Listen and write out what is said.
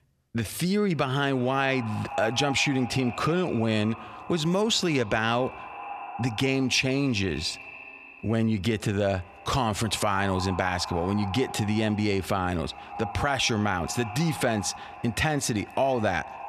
The theory behind why a jump shooting team couldn't win was mostly about the game changes when you get to the conference finals in basketball, when you get to the NBA finals, the pressure mounts, the defense intensity, all that.